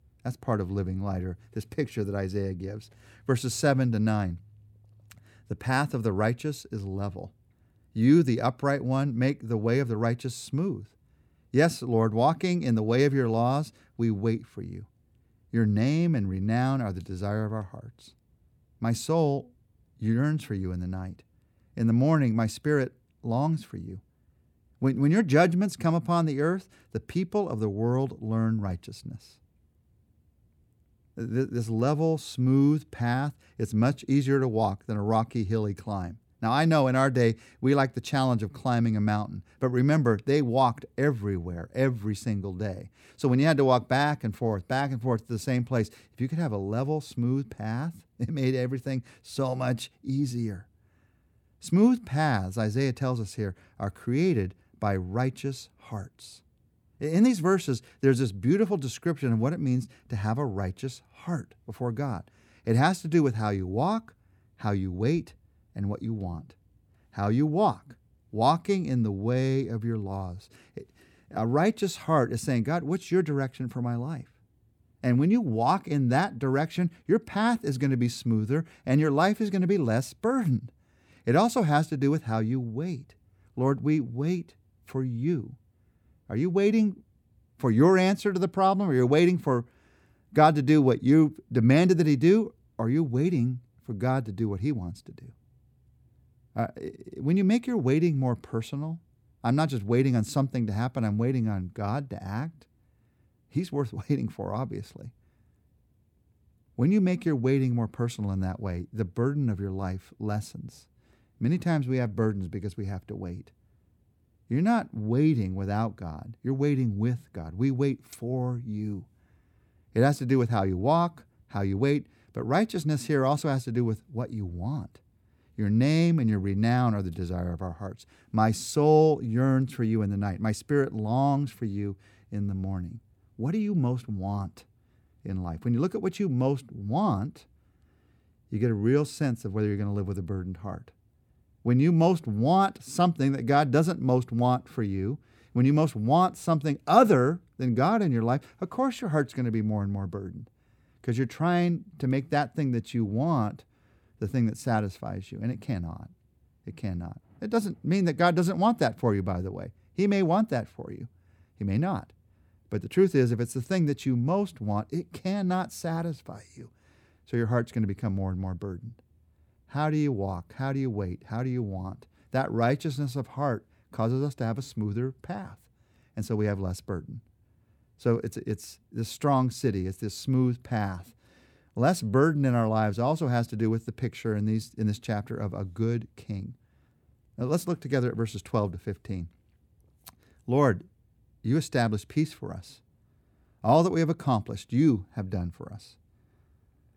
That's part of living lighter, this picture that Isaiah gives. Verses 7 to 9 the path of the righteous is level. You, the upright one, make the way of the righteous smooth. Yes, Lord, walking in the way of your laws, we wait for you. Your name and renown are the desire of our hearts. My soul yearns for you in the night. In the morning, my spirit longs for you. When, when your judgments come upon the earth, the people of the world learn righteousness. This level, smooth path is much easier to walk than a rocky, hilly climb. Now, I know in our day, we like the challenge of climbing a mountain, but remember, they walked everywhere, every single day. So when you had to walk back and forth, back and forth to the same place, if you could have a level, smooth path, it made everything so much easier. Smooth paths, Isaiah tells us here, are created by righteous hearts. In these verses, there's this beautiful description of what it means to have a righteous heart before God. It has to do with how you walk, how you wait. And what you want, how you walk, walking in the way of your laws. It, a righteous heart is saying, God, what's your direction for my life? And when you walk in that direction, your path is going to be smoother and your life is going to be less burdened. It also has to do with how you wait. Lord, we wait for you. Are you waiting for your answer to the problem? Are you waiting for God to do what you demanded that He do? Are you waiting for God to do what He wants to do? Uh, when you make your waiting more personal, I'm not just waiting on something to happen, I'm waiting on God to act. He's worth waiting for, obviously. When you make your waiting more personal in that way, the burden of your life lessens. Many times we have burdens because we have to wait. You're not waiting without God, you're waiting with God. We wait for you. It has to do with how you walk, how you wait, but righteousness here also has to do with what you want. Your name and your renown are the desire of our hearts. My soul yearns for you in the night. My spirit longs for you in the morning. What do you most want in life? When you look at what you most want, you get a real sense of whether you're going to live with a burdened heart. When you most want something that God doesn't most want for you, when you most want something other than God in your life, of course your heart's going to be more and more burdened because you're trying to make that thing that you want. The thing that satisfies you, and it cannot. It cannot. It doesn't mean that God doesn't want that for you, by the way. He may want that for you, he may not. But the truth is, if it's the thing that you most want, it cannot satisfy you. So your heart's going to become more and more burdened. How do you walk? How do you wait? How do you want? That righteousness of heart causes us to have a smoother path, and so we have less burden. So it's, it's this strong city, it's this smooth path. Less burden in our lives also has to do with the picture in, these, in this chapter of a good king. Now let's look together at verses 12 to 15. Lord, you established peace for us. All that we have accomplished, you have done for us.